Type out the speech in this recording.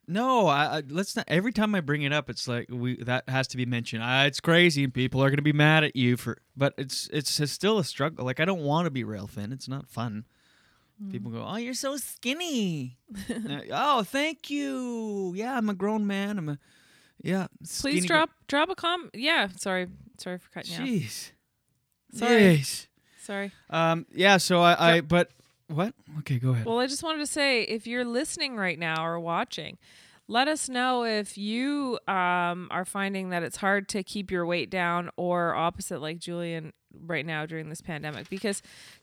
no, I, I let's not every time I bring it up, it's like we that has to be mentioned. Uh, it's crazy, and people are gonna be mad at you for. But it's it's, it's still a struggle. Like I don't want to be rail thin. It's not fun. Mm. People go, "Oh, you're so skinny." I, oh, thank you. Yeah, I'm a grown man. I'm a yeah. Please drop man. drop a comment. Yeah, sorry, sorry for cutting Jeez. you. Jeez, sorry, yes. sorry. Um, yeah. So I I but. What? Okay, go ahead. Well, I just wanted to say, if you're listening right now or watching, let us know if you um, are finding that it's hard to keep your weight down, or opposite, like Julian, right now during this pandemic, because